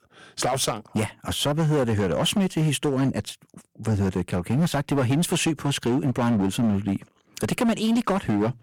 slagsang. Ja, og så hvad hedder det, hørte det også med til historien, at hvad hedder det, Carl King sagde, sagt det var hendes forsøg på at skrive en Brian Wilson-melodi. Og det kan man egentlig godt høre.